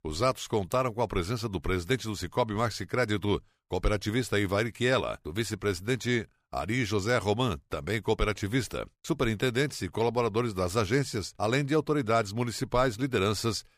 Os atos contaram com a presença do presidente do Cicobi Maxi Crédito, cooperativista Ivar Kiela, do vice-presidente... Ari José Roman, também cooperativista, superintendentes e colaboradores das agências, além de autoridades municipais, lideranças